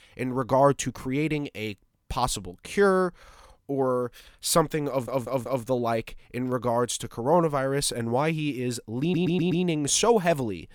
in regard to creating a possible cure or something of the like in regards to coronavirus, and why he is leaning so heavily